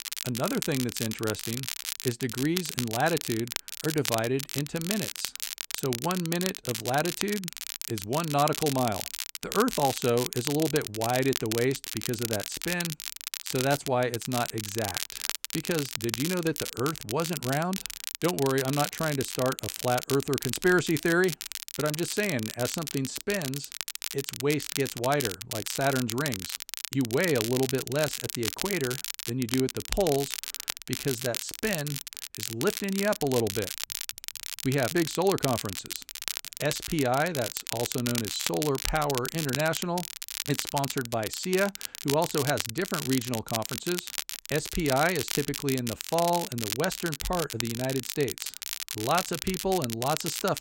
Another thing that's interesting is degrees in latitude are divided into minutes. So 1 minute of latitude is 1 nautical mile. The Earth also is a little bit wide at the waist because of that spin, so that's why it's not exact. Because did you know that the Earth wasn't round? Don't worry, I'm not trying to start a flat earther conspiracy theory, but I'm just saying as something spins, its waist gets wider, like Saturn's rings. You weigh a little bit less at the equator than you do at the poles because that spin is lifting you up a little bit. We have big solar conferences SPI, that's also known as Solar Power International, it's sponsored by SIA, who also has different regional conferences. SPI is typically in the fall in the western part of the United States. Lots of people and lots of stuff